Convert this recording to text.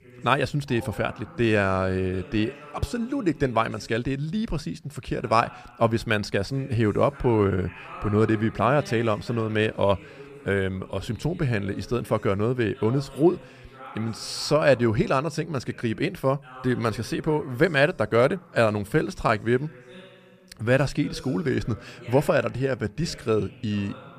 nej, jeg synes, det er forfærdeligt. Det er, øh, det er absolut ikke den vej, man skal. Det er lige præcis den forkerte vej. Og hvis man skal sådan hæve det op på, øh, på noget af det, vi plejer at tale om, så noget med at, øh, at symptombehandle, i stedet for at gøre noget ved men så er det jo helt andre ting, man skal gribe ind for. det Man skal se på, hvem er det, der gør det? Er der nogle fællestræk ved dem? hvad er der sket i skolevæsenet. Hvorfor er der det her værdiskred i, i